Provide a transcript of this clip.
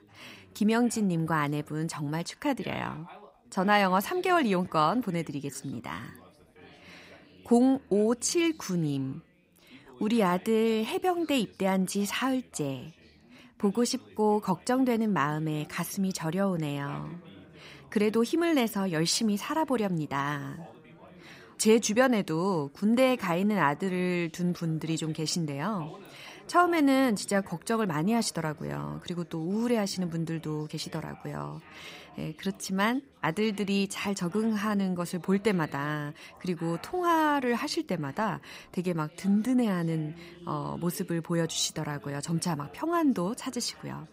김영진님과 아내분 정말 축하드려요. 전화 영어 3개월 이용권 보내드리겠습니다. 0579님. 우리 아들 해병대 입대한 지 사흘째. 보고 싶고 걱정되는 마음에 가슴이 저려오네요. 그래도 힘을 내서 열심히 살아보렵니다. 제 주변에도 군대에 가 있는 아들을 둔 분들이 좀 계신데요. 처음에는 진짜 걱정을 많이 하시더라고요. 그리고 또 우울해 하시는 분들도 계시더라고요. 그렇지만 아들들이 잘 적응하는 것을 볼 때마다, 그리고 통화를 하실 때마다 되게 막 든든해 하는, 어, 모습을 보여주시더라고요. 점차 막 평안도